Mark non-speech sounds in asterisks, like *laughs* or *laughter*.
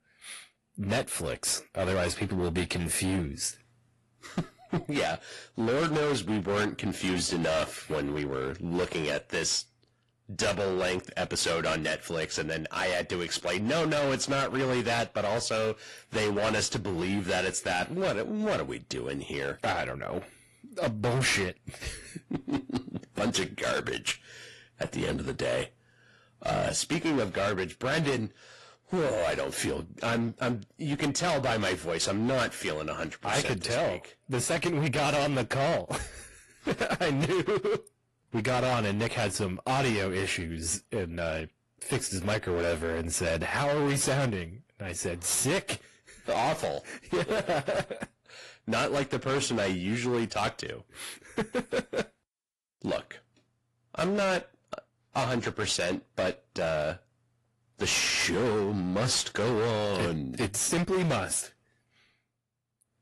Netflix. Otherwise, people will be confused. *laughs* yeah, Lord knows we weren't confused enough when we were looking at this. Double length episode on Netflix, and then I had to explain, no, no, it's not really that. But also, they want us to believe that it's that. What? What are we doing here? I don't know. A bullshit *laughs* bunch of garbage. At the end of the day, Uh speaking of garbage, Brendan, whoa, oh, I don't feel. I'm, I'm. You can tell by my voice, I'm not feeling hundred percent. I could tell week. the second we got on the call. *laughs* I knew. We got on, and Nick had some audio issues and I uh, fixed his mic or whatever and said, How are we sounding? And I said, Sick. Awful. Yeah. *laughs* not like the person I usually talk to. *laughs* Look, I'm not 100%, but uh, the show must go on. It, it simply must.